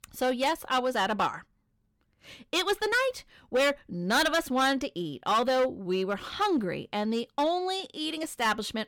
So, yes, I was at a bar it was the night where none of us wanted to eat, although we were hungry, and the only eating